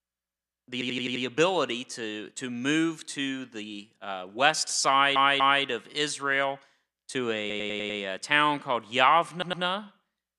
the ability to to move to the uh, west side of Israel to a, a town called Yavna,